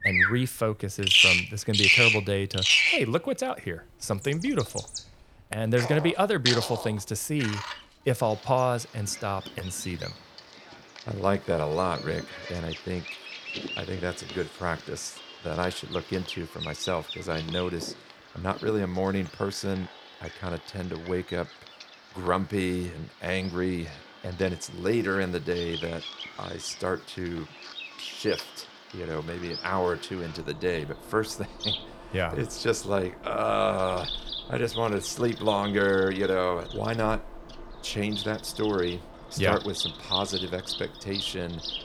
And refocuses from this gonna be a terrible day to hey, look what's out here. Something beautiful. And there's gonna be other beautiful things to see if I'll pause and stop and see them. I like that a lot, Rick. And I think I think that's a good practice that I should look into for myself because I notice I'm not really a morning person. I kind of tend to wake up grumpy and angry. And then it's later in the day that I start to shift you know maybe an hour or two into the day but first thing yeah it's just like uh i just want to sleep longer you know why not change that story start yeah. with some positive expectation